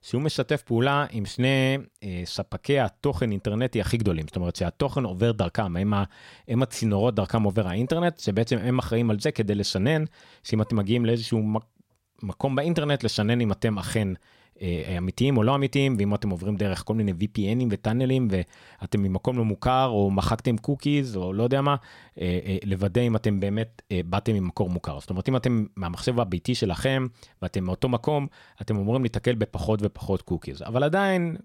שהוא משתף פעולה עם שני ספקי eh, התוכן אינטרנטי הכי גדולים זאת אומרת שהתוכן עובר דרכם הם, הם הצינורות דרכם עובר האינטרנט שבעצם הם אחראים על זה כדי לשנן שאם אתם מגיעים לאיזשהו מקום באינטרנט לשנן אם אתם אכן. אמיתיים או לא אמיתיים ואם אתם עוברים דרך כל מיני VPNים וטאנלים ואתם ממקום לא מוכר או מחקתם קוקיז או לא יודע מה, לוודא אם אתם באמת באתם ממקור מוכר. זאת אומרת אם אתם מהמחשב הביתי שלכם ואתם מאותו מקום אתם אמורים להתקל בפחות ופחות קוקיז אבל עדיין